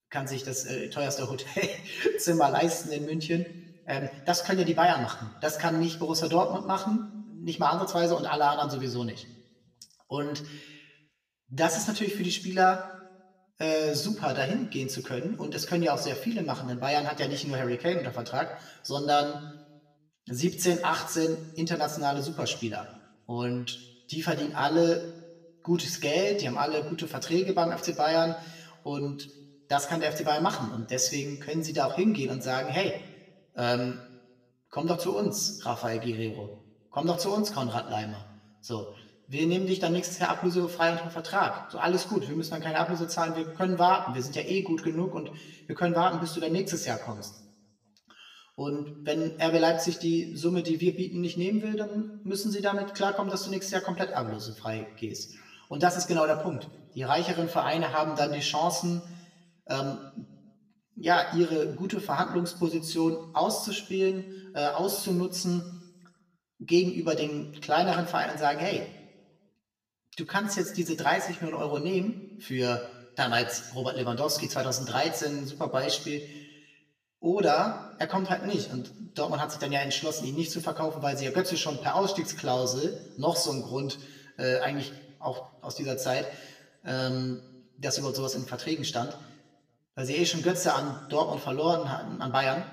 kann sich das äh, teuerste Hotelzimmer leisten in München. Das können ja die Bayern machen. Das kann nicht Borussia Dortmund machen, nicht mal ansatzweise und alle anderen sowieso nicht. Und das ist natürlich für die Spieler äh, super, dahin gehen zu können. Und es können ja auch sehr viele machen, denn Bayern hat ja nicht nur Harry Kane unter Vertrag, sondern 17, 18 internationale Superspieler. Und die verdienen alle gutes Geld, die haben alle gute Verträge beim FC Bayern. Und das kann der FC Bayern machen. Und deswegen können sie da auch hingehen und sagen, hey, ähm, komm doch zu uns, Raphael Guerrero. Komm doch zu uns, Konrad Leimer. So, wir nehmen dich dann nächstes Jahr ablösefrei unter Vertrag. So alles gut. Wir müssen dann keine Ablöse zahlen. Wir können warten. Wir sind ja eh gut genug und wir können warten, bis du dann nächstes Jahr kommst. Und wenn RB Leipzig die Summe, die wir bieten, nicht nehmen will, dann müssen sie damit klarkommen, dass du nächstes Jahr komplett ablösefrei gehst. Und das ist genau der Punkt. Die reicheren Vereine haben dann die Chancen. Ähm, ja, ihre gute Verhandlungsposition auszuspielen, äh, auszunutzen gegenüber den kleineren Vereinen und sagen: Hey, du kannst jetzt diese 30 Millionen Euro nehmen für damals Robert Lewandowski 2013, super Beispiel, oder er kommt halt nicht. Und Dortmund hat sich dann ja entschlossen, ihn nicht zu verkaufen, weil sie ja Götze schon per Ausstiegsklausel noch so ein Grund, äh, eigentlich auch aus dieser Zeit, ähm, dass überhaupt sowas in Verträgen stand. Weil sie eh schon Götze an Dortmund verloren hatten, an Bayern,